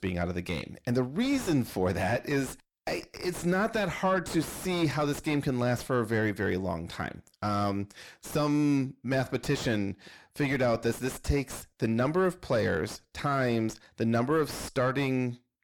being out of the game. And the reason for that is. I, it's not that hard to see how this game can last for a very, very long time. Um, some mathematician figured out this this takes the number of players times the number of starting